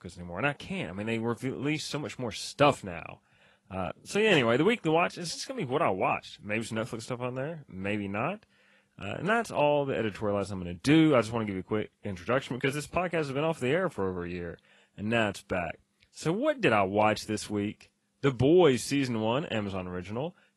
anymore. And I can't. I mean, they review at least so much more stuff now. Uh, so, yeah, anyway, the weekly watch is just going to be what I watched. Maybe some Netflix stuff on there. Maybe not. Uh, and that's all the editorialize I'm going to do. I just want to give you a quick introduction because this podcast has been off the air for over a year. And now it's back. So, what did I watch this week? The Boys, Season 1, Amazon Original.